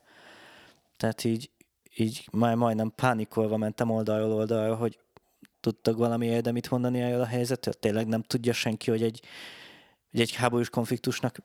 Tehát így, így már majd, majdnem pánikolva mentem oldalról oldalra, hogy tudtak valami érdemit mondani erről a helyzetről. Tényleg nem tudja senki, hogy egy, hogy egy háborús konfliktusnak